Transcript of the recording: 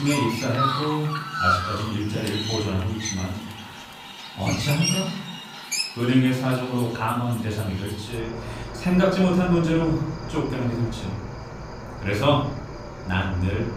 입사했고 아직까지 일자리를 보전하고 있지만 어찌하는가? 은행의 사정으로 감원 대상이 될지 생각지 못한 문제로 쫓겨나게 될지. 그래서 난늘